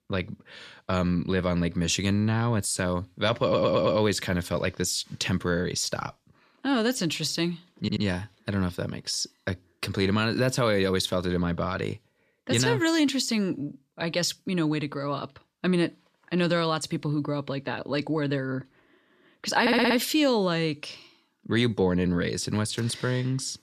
like um, live on lake michigan now it's so valpo always kind of felt like this temporary stop oh that's interesting yeah i don't know if that makes a complete amount of, that's how i always felt it in my body that's you know, a really interesting i guess you know way to grow up i mean it, i know there are lots of people who grow up like that like where they're because i feel like were you born and raised in western springs